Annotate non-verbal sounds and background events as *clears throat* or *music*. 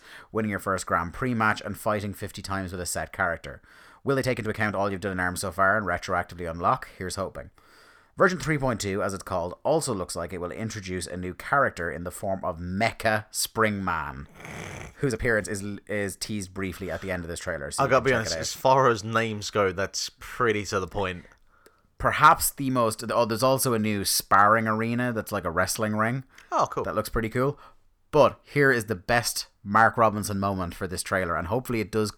winning your first Grand Prix match, and fighting 50 times with a set character. Will they take into account all you've done in Arms so far and retroactively unlock? Here's hoping. Version 3.2, as it's called, also looks like it will introduce a new character in the form of Mecha Springman, *clears throat* whose appearance is is teased briefly at the end of this trailer. So I've got be honest. As far as names go, that's pretty to the point. Perhaps the most oh there's also a new sparring arena that's like a wrestling ring. Oh, cool. That looks pretty cool. But here is the best Mark Robinson moment for this trailer, and hopefully it does